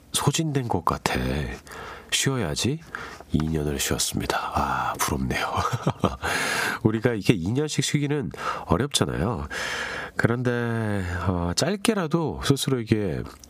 소진된 것 같아. 쉬어야지. 2년을 쉬었습니다. 아, 부럽네요. 우리가 이게 2년씩 쉬기는 어렵잖아요. 그런데, 어, 짧게라도 스스로에게